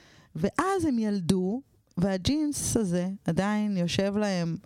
ואז הם ילדו, והג'ינס הזה עדיין יושב להם,